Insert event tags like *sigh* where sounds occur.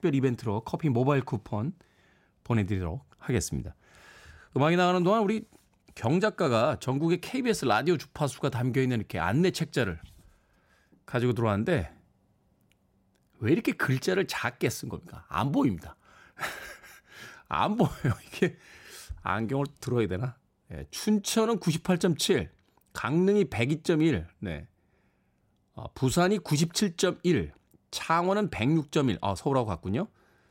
이벤트로 커피 모바일 쿠폰 보내드리도록 하겠습니다. 음악이 나가는 동안 우리 경작가가 전국의 KBS 라디오 주파수가 담겨있는 이렇게 안내 책자를 가지고 들어왔는데 왜 이렇게 글자를 작게 쓴 겁니까? 안 보입니다. *laughs* 안 보여요. 이게 안경을 들어야 되나? 네, 춘천은 98.7. 강릉이 102.1. 네. 어, 부산이 97.1. 창원은 106.1, 아, 서울하고 같군요.